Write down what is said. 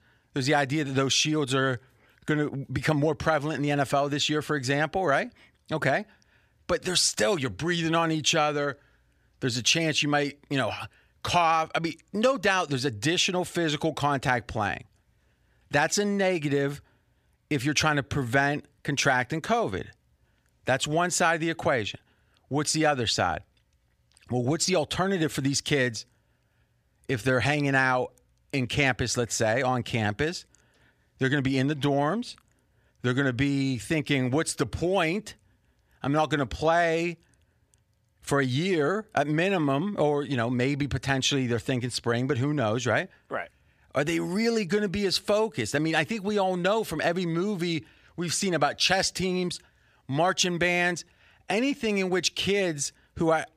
There's the idea that those shields are gonna become more prevalent in the NFL this year, for example, right? Okay. But there's still, you're breathing on each other. There's a chance you might, you know, cough. I mean, no doubt there's additional physical contact playing. That's a negative if you're trying to prevent contracting COVID. That's one side of the equation. What's the other side? Well, what's the alternative for these kids if they're hanging out? in campus let's say on campus they're going to be in the dorms they're going to be thinking what's the point i'm not going to play for a year at minimum or you know maybe potentially they're thinking spring but who knows right right are they really going to be as focused i mean i think we all know from every movie we've seen about chess teams marching bands anything in which kids who are